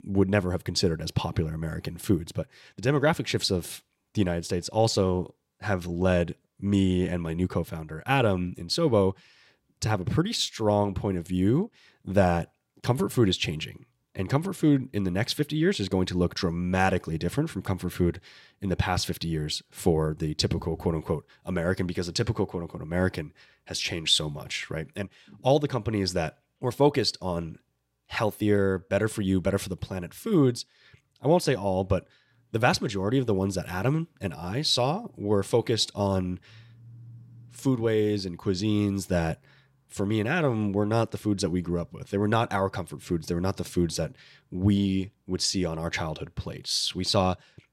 would never have considered as popular American foods. But the demographic shifts of the United States also have led me and my new co-founder adam in sobo to have a pretty strong point of view that comfort food is changing and comfort food in the next 50 years is going to look dramatically different from comfort food in the past 50 years for the typical quote-unquote american because the typical quote-unquote american has changed so much right and all the companies that were focused on healthier better for you better for the planet foods i won't say all but the vast majority of the ones that Adam and I saw were focused on foodways and cuisines that, for me and Adam, were not the foods that we grew up with. They were not our comfort foods. They were not the foods that we would see on our childhood plates. We saw